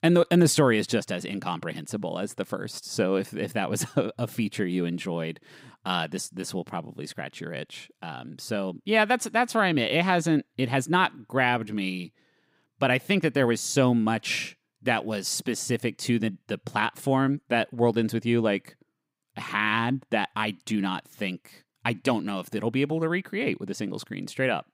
and the and the story is just as incomprehensible as the first. So, if if that was a, a feature you enjoyed, uh, this this will probably scratch your itch. Um, so, yeah, that's that's where I'm at. It hasn't it has not grabbed me, but I think that there was so much that was specific to the the platform that World Ends With You like had that I do not think I don't know if it'll be able to recreate with a single screen straight up.